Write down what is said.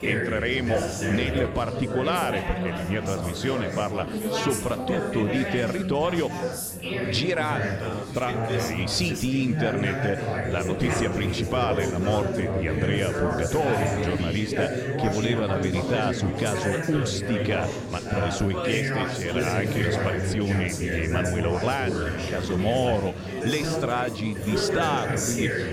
entreremo nel particolare. Perché la mia trasmissione parla soprattutto di territorio. Girando tra eh, i siti internet, la notizia principale è la morte di Andrea Purgatori, il giornalista che voleva la verità sul caso Ustica. Ma tra le sue inchieste c'era anche la sparizione di Emanuele Orlandi, il caso Moro, le stragi di Stato, quindi